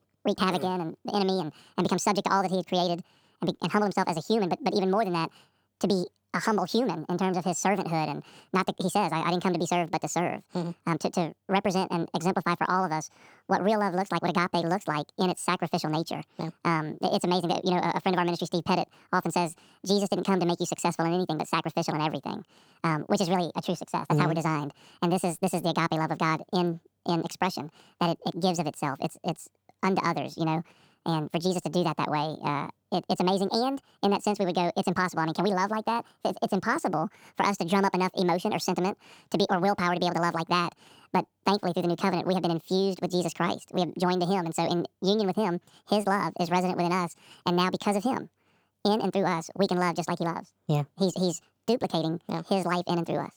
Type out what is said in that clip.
wreaked havoc in and the enemy and, and become subject to all that he had created and, be, and humble himself as a human but, but even more than that to be a humble human in terms of his servanthood and not that he says I, I didn't come to be served but to serve mm-hmm. um, to, to represent and exemplify for all of us what real love looks like what agape looks like in its sacrificial nature no. Um, it's amazing that you know a, a friend of our ministry, Steve Pettit, often says, "Jesus didn't come to make you successful in anything, but sacrificial in everything," um, which is really a true success. That's mm-hmm. how we're designed, and this is this is the agape love of God in in expression that it it gives of itself. It's it's unto others, you know, and for Jesus to do that that way, uh, it it's amazing and. In that sense, we would go. It's impossible. I mean, can we love like that? It's, it's impossible for us to drum up enough emotion or sentiment to be or willpower to be able to love like that. But thankfully, through the new covenant, we have been infused with Jesus Christ. We have joined to Him, and so in union with Him, His love is resident within us. And now, because of Him, in and through us, we can love just like He loves. Yeah, He's He's. Duplicating yeah. his life in and through us.